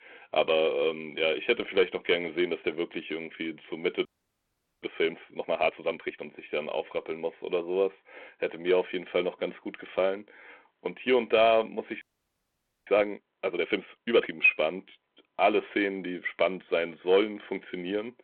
Aber, ähm, ja, ich hätte vielleicht noch gerne gesehen, dass der wirklich irgendwie zur Mitte des Films nochmal hart zusammenbricht und sich dann aufrappeln muss oder sowas. Hätte mir auf jeden Fall noch ganz gut gefallen. Und hier und da muss ich sagen, also der Film ist übertrieben spannend. Alle Szenen, die spannend sein sollen, funktionieren.